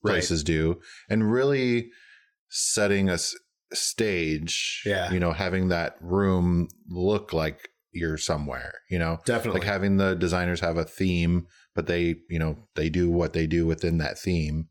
places right. do and really setting a s- stage. Yeah. You know, having that room look like you're somewhere, you know? Definitely. Like having the designers have a theme, but they, you know, they do what they do within that theme.